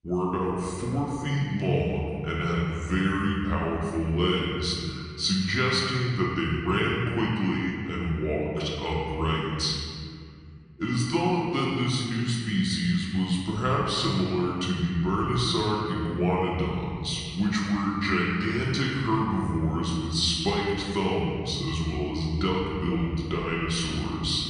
were about four feet long, and had very powerful legs, suggesting that they ran quickly and walked upright. It is thought that this new species was perhaps similar to the Bernassart iguanodons, which were gigantic herbivores with spiked thumbs, as well as duck billed dinosaurs.